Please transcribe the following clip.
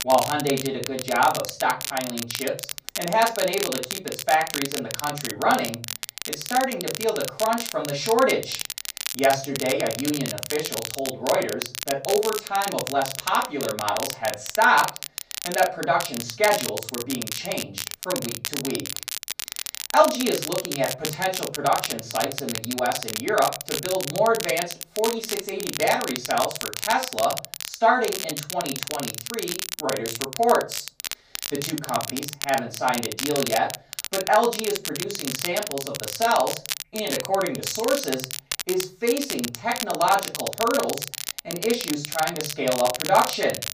While Hyundai did a good job of stockpiling chips and has been able to keep its factories in the country running, it's starting to feel the crunch from the shortage. Yesterday, a union official told Reuters that overtime of less popular models had stopped and that production schedules were being changed from week to week. LG is looking at potential production sites in the U.S. and Europe to build more advanced 4680 battery cells for Tesla starting in 2023, Reuters reports. The two companies haven't signed a deal yet, but LG is producing samples of the cells and, according to sources, is facing technological hurdles and issues trying to scale up production.